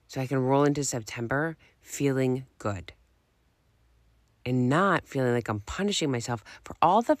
so I can roll into September feeling good and not feeling like I'm punishing myself for all the